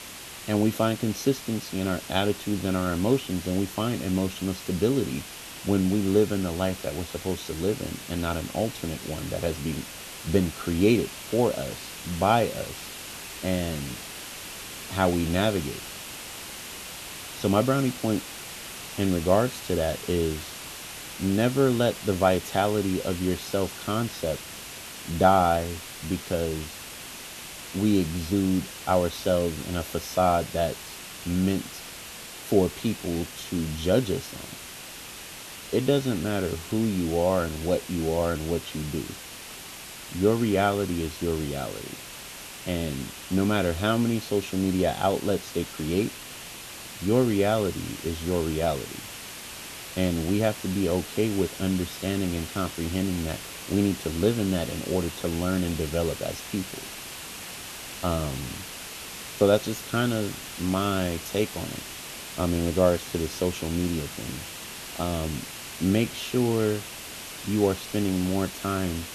and we find consistency in our attitudes and our emotions and we find emotional stability when we live in the life that we're supposed to live in and not an alternate one that has been been created for us by us and how we navigate so my brownie point in regards to that is never let the vitality of your self concept die because we exude ourselves in a facade that's meant for people to judge us on. It doesn't matter who you are and what you are and what you do, your reality is your reality. And no matter how many social media outlets they create, your reality is your reality. And we have to be okay with understanding and comprehending that we need to live in that in order to learn and develop as people. Um so that's just kind of my take on it um, in regards to the social media thing um make sure you are spending more time